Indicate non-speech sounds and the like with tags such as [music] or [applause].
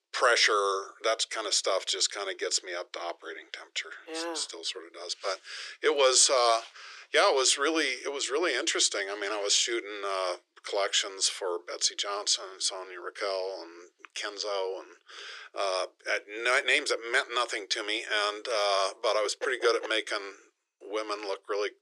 pressure, that kind of stuff just kind of gets me up to operating temperature. Yeah. S- still sort of does. But it was uh yeah, it was really it was really interesting. I mean, I was shooting uh collections for Betsy Johnson and Sonia Raquel and Kenzo and uh at names that meant nothing to me and uh but I was pretty good [laughs] at making women look really